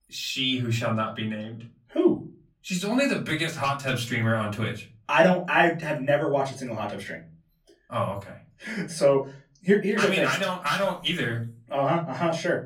She who shall not be named. Who? She's only the biggest hot tub streamer on Twitch. I don't. I have never watched a single hot tub stream. Oh, okay. so here, here's I the mean, thing. I don't, I don't either. Uh huh. Uh huh. Sure.